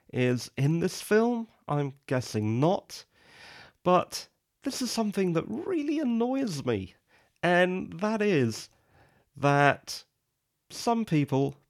is in this film, I'm guessing not, but this is something that really annoys me, and that is that some people